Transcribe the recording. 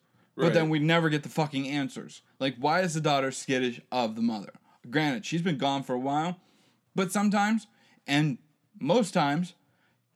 Right. But then we never get the fucking answers. Like why is the daughter skittish of the mother? granted she's been gone for a while but sometimes and most times